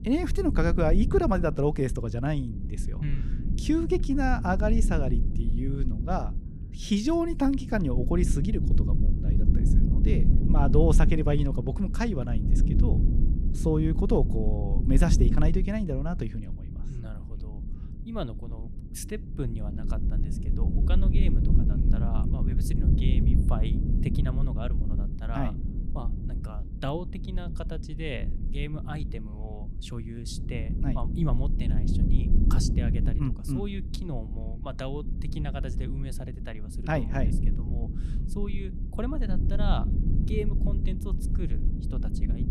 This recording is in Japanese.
NFT の価格はいくらまでだったら OK ですとかじゃないんですよ。うんうん、急激な上がり下がりっていうのが、非常に短期間に起こりすぎることが問題だったりするので、まあどう避ければいいのか僕も解はないんですけど、そういうことをこう目指していかないといけないんだろうなというふうに思います。なるほど。今のこのステップにはなかったんですけど、他のゲームとかだったら、まあ、Web3 のゲーミファイ的なものがあるものだったら、はいまあ、d a 的な形でゲームアイテムを所有して今持ってない人に貸してあげたりとかそういう機能も d a 的な形で運営されてたりはすると思うんですけどもそういうこれまでだったらゲームコンテンツを作る人たちがい